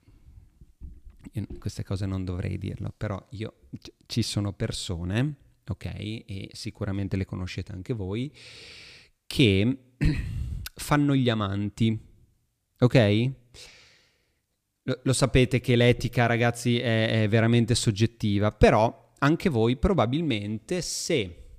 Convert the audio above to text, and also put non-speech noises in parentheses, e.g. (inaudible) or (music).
in queste cose non dovrei dirlo, però io ci sono persone, ok, e sicuramente le conoscete anche voi, che (coughs) fanno gli amanti, ok? Lo, lo sapete che l'etica, ragazzi, è, è veramente soggettiva, però anche voi probabilmente se